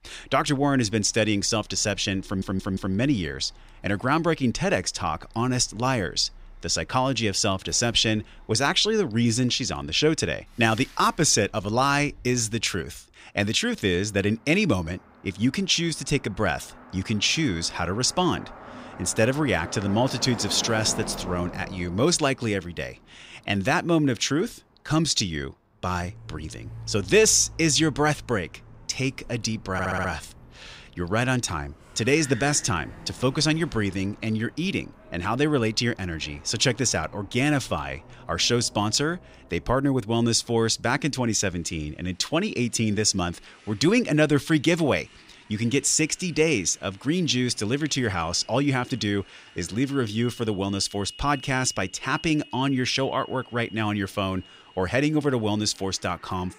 Dr. Warren has been studying self deception for many years, and her groundbreaking TEDx talk, Honest Liars, the Psychology of Self Deception, was actually the reason she's on the show today. Now, the opposite of a lie is the truth. And the truth is that in any moment, if you can choose to take a breath, you can choose how to respond instead of react to the multitudes of stress that's thrown at you, most likely every day. And that moment of truth, Comes to you by breathing. So this is your breath break. Take a deep breath. You're right on time. Today is the best time to focus on your breathing and your eating and how they relate to your energy. So check this out: Organifi, our show sponsor. They partner with Wellness Force back in 2017. And in 2018, this month, we're doing another free giveaway. You can get 60 days of green juice delivered to your house. All you have to do is leave a review for the Wellness Force podcast by tapping on your show artwork right now on your phone or heading over to wellnessforce.com